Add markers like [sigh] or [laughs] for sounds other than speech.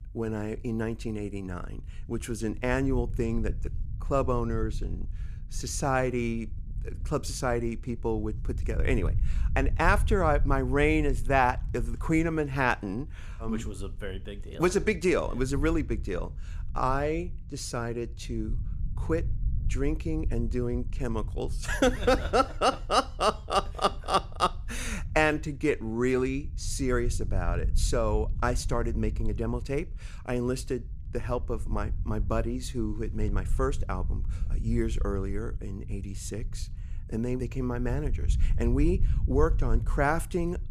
when I in 1989, which was an annual thing that the club owners and society. Club society people would put together. Anyway, and after I, my reign as that of the Queen of Manhattan. Which um, was a very big deal. It was a big deal. It was a really big deal. I decided to quit drinking and doing chemicals [laughs] [laughs] [laughs] and to get really serious about it. So I started making a demo tape. I enlisted the help of my my buddies who had made my first album uh, years earlier in 86, and they became my managers. And we worked on crafting